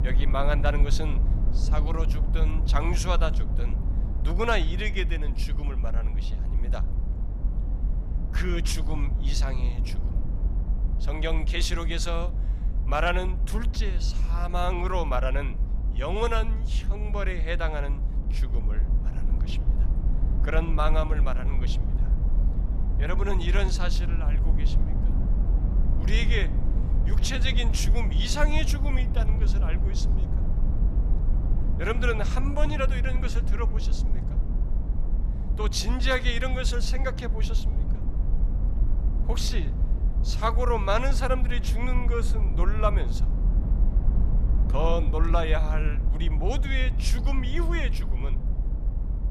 여기 망한다는 것은 사고로 죽든 장수하다 죽든 누구나 이르게 되는 죽음을 말하는 것이 아닙니다. 그 죽음 이상의 죽음. 성경 계시록에서 말하는 둘째 사망으로 말하는 영원한 형벌에 해당하는 죽음을 말하는 것입니다. 그런 망함을 말하는 것입니다. 여러분은 이런 사실을 알고 계십니까? 우리에게 육체적인 죽음 이상의 죽음이 있다는 것을 알고 있습니까? 여러분들은 한 번이라도 이런 것을 들어 보셨습니까? 또 진지하게 이런 것을 생각해 보셨습니까? 혹시 사고로 많은 사람들이 죽는 것은 놀라면서 더 놀라야 할 우리 모두의 죽음 이후의 죽음은